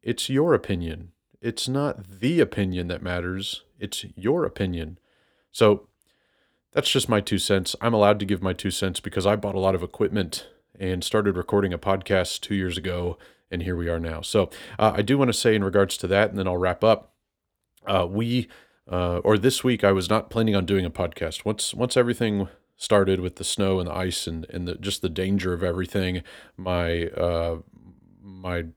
it's your opinion it's not the opinion that matters it's your opinion so that's just my two cents i'm allowed to give my two cents because i bought a lot of equipment and started recording a podcast two years ago and here we are now so uh, i do want to say in regards to that and then i'll wrap up uh we uh or this week i was not planning on doing a podcast once once everything started with the snow and the ice and, and the just the danger of everything. My uh, my